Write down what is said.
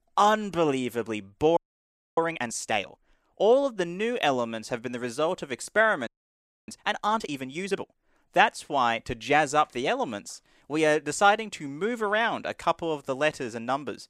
unbelievably boring and stale all of the new elements have been the result of experiments and aren't even usable that's why to jazz up the elements we are deciding to move around a couple of the letters and numbers